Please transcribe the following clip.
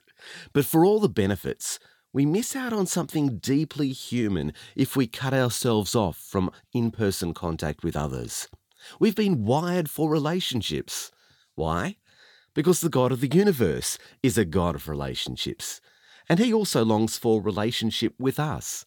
But for all the benefits, we miss out on something deeply human if we cut ourselves off from in-person contact with others. We've been wired for relationships. Why? Because the God of the universe is a God of relationships. And he also longs for relationship with us.